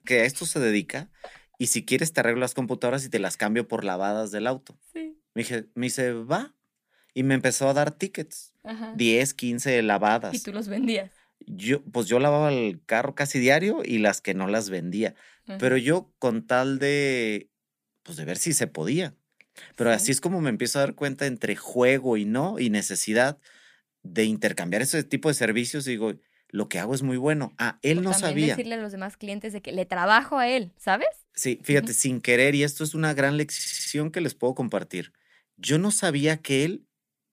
que a esto se dedica y si quieres te arreglo las computadoras y te las cambio por lavadas del auto. Sí. Me, dije, me dice, Va y me empezó a dar tickets, Ajá. 10, 15 lavadas. Y tú los vendías. Yo pues yo lavaba el carro casi diario y las que no las vendía, Ajá. pero yo con tal de pues de ver si se podía. Pero ¿Sí? así es como me empiezo a dar cuenta entre juego y no y necesidad de intercambiar ese tipo de servicios, y digo, lo que hago es muy bueno. Ah, él pero no también sabía. También decirle a los demás clientes de que le trabajo a él, ¿sabes? Sí, fíjate, Ajá. sin querer y esto es una gran lección que les puedo compartir. Yo no sabía que él